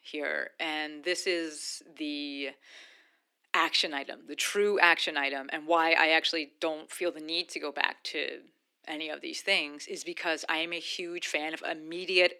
here, and this is the action item, the true action item, and why I actually don't feel the need to go back to any of these things, is because I am a huge fan of immediate